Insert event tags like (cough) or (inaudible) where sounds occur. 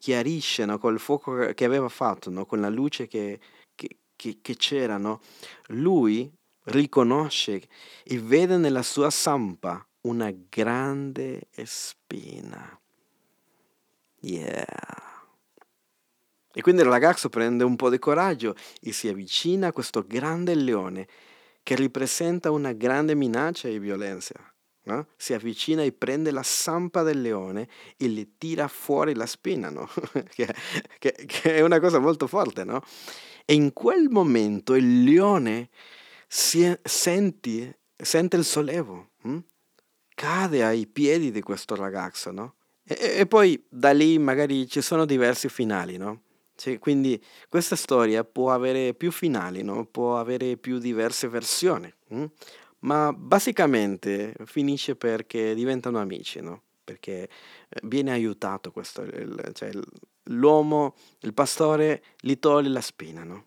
chiarisce no, col fuoco che aveva fatto, no, con la luce che, che, che, che c'era. No, lui riconosce e vede nella sua sampa una grande spina. Yeah. E quindi il ragazzo prende un po' di coraggio e si avvicina a questo grande leone che rappresenta una grande minaccia e violenza. No? si avvicina e prende la zampa del leone e le tira fuori la spina no? (ride) che, è, che, che è una cosa molto forte no? e in quel momento il leone si senti, sente il sollevo mm? cade ai piedi di questo ragazzo no? e, e poi da lì magari ci sono diversi finali no? cioè, quindi questa storia può avere più finali no? può avere più diverse versioni mm? Ma, basicamente, finisce perché diventano amici, no? Perché viene aiutato questo, cioè, l'uomo, il pastore, li toglie la spina, no?